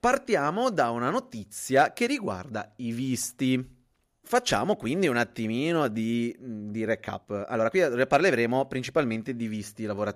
Partiamo da una notizia che riguarda i visti. Facciamo quindi un attimino di, di recap. Allora, qui parleremo principalmente di visti